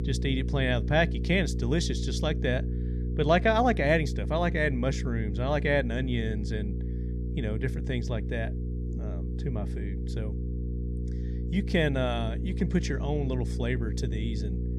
just eat it plain out of the pack. You can. It's delicious just like that but like i like adding stuff i like adding mushrooms i like adding onions and you know different things like that um, to my food so you can uh, you can put your own little flavor to these and